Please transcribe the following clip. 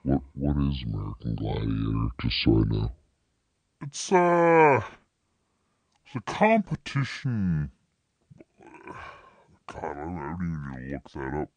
what what is american gladiator just so i know it's uh a, it's a competition God, i don't even need to look that up